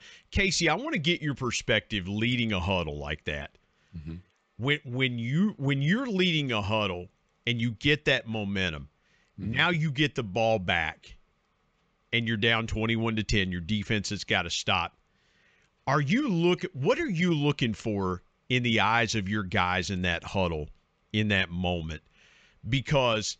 Casey, I want to get your perspective leading a huddle like that. Mm-hmm. When, when, you, when you're leading a huddle and you get that momentum, mm-hmm. now you get the ball back and you're down 21 to 10. Your defense has got to stop. Are you look? What are you looking for in the eyes of your guys in that huddle, in that moment? Because